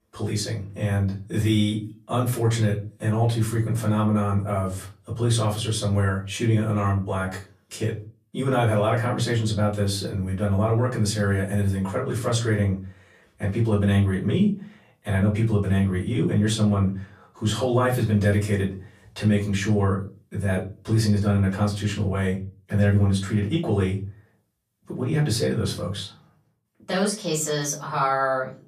policing and the unfortunate and all too frequent phenomenon of a police officer somewhere shooting an unarmed black kid. You and I have had a lot of conversations about this, and we've done a lot of work in this area, and it is incredibly frustrating and people have been angry at me and i know people have been angry at you and you're someone whose whole life has been dedicated to making sure that policing is done in a constitutional way and that everyone is treated equally but what do you have to say to those folks those cases are